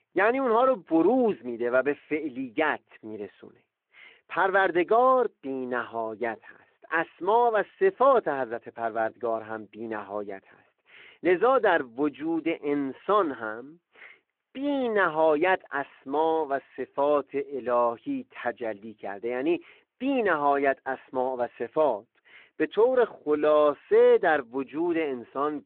یعنی اونها رو بروز میده و به فعلیت میرسونه پروردگار بی نهایت هست اسما و صفات حضرت پروردگار هم بی نهایت هست لذا در وجود انسان هم بی نهایت اسما و صفات الهی تجلی کرده یعنی بی نهایت اسما و صفات به طور خلاصه در وجود انسان